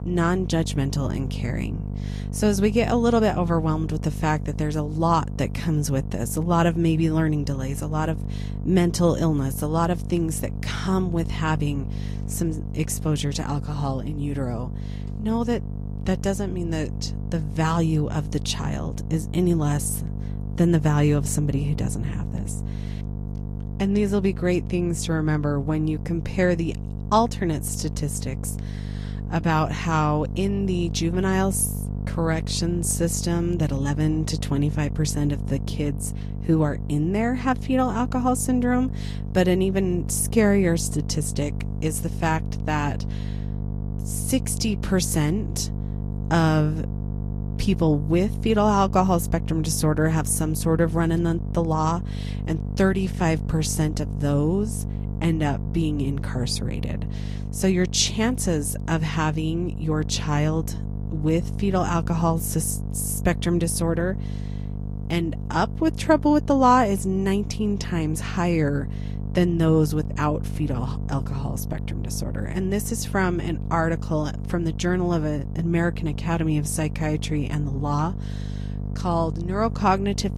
Non judgmental and caring. So, as we get a little bit overwhelmed with the fact that there's a lot that comes with this a lot of maybe learning delays, a lot of mental illness, a lot of things that come with having some exposure to alcohol in utero know that that doesn't mean that the value of the child is any less than the value of somebody who doesn't have this. And these will be great things to remember when you compare the alternate statistics about how in the juvenile correction system that 11 to 25 percent of the kids who are in there have fetal alcohol syndrome but an even scarier statistic is the fact that 60 percent of people with fetal alcohol spectrum disorder have some sort of run in the, the law and 35 percent of those End up being incarcerated, so your chances of having your child with fetal alcohol spectrum disorder end up with trouble with the law is nineteen times higher than those without fetal alcohol spectrum disorder, and this is from an article from the Journal of a, American Academy of Psychiatry and the Law. Called Neurocognitive